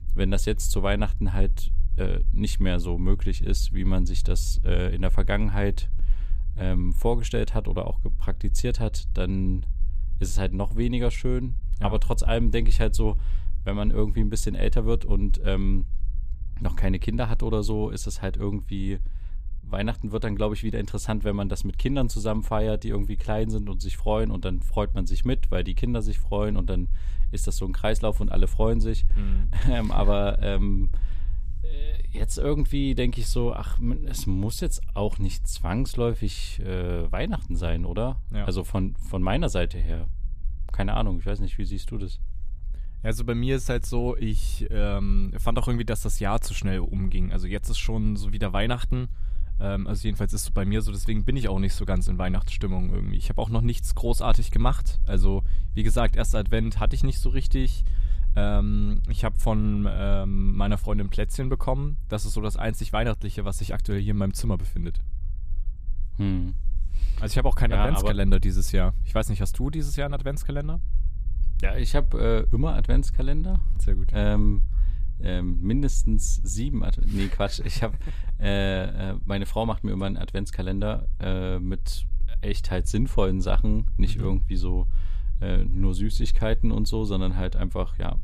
Wenn das jetzt zu Weihnachten halt äh, nicht mehr so möglich ist, wie man sich das äh, in der Vergangenheit äh, vorgestellt hat oder auch gepraktiziert hat, dann ist es halt noch weniger schön. Ja. Aber trotz allem denke ich halt so. Wenn man irgendwie ein bisschen älter wird und ähm, noch keine Kinder hat oder so, ist das halt irgendwie... Weihnachten wird dann, glaube ich, wieder interessant, wenn man das mit Kindern zusammen feiert, die irgendwie klein sind und sich freuen. Und dann freut man sich mit, weil die Kinder sich freuen. Und dann ist das so ein Kreislauf und alle freuen sich. Mhm. Ähm, aber ähm, jetzt irgendwie denke ich so, ach, es muss jetzt auch nicht zwangsläufig äh, Weihnachten sein, oder? Ja. Also von, von meiner Seite her. Keine Ahnung, ich weiß nicht, wie siehst du das? Also bei mir ist halt so, ich ähm, fand auch irgendwie, dass das Jahr zu schnell umging. Also jetzt ist schon so wieder Weihnachten. Ähm, also jedenfalls ist es so bei mir so, deswegen bin ich auch nicht so ganz in Weihnachtsstimmung irgendwie. Ich habe auch noch nichts großartig gemacht. Also wie gesagt, erst Advent hatte ich nicht so richtig. Ähm, ich habe von ähm, meiner Freundin Plätzchen bekommen. Das ist so das Einzig Weihnachtliche, was sich aktuell hier in meinem Zimmer befindet. Hm. Also ich habe auch keinen ja, Adventskalender aber- dieses Jahr. Ich weiß nicht, hast du dieses Jahr einen Adventskalender? Ja, ich habe äh, immer Adventskalender. Sehr gut. Ähm, ähm, mindestens sieben. Ad- nee, Quatsch. Ich habe. äh, äh, meine Frau macht mir immer einen Adventskalender äh, mit echt halt sinnvollen Sachen, nicht mhm. irgendwie so äh, nur Süßigkeiten und so, sondern halt einfach. Ja,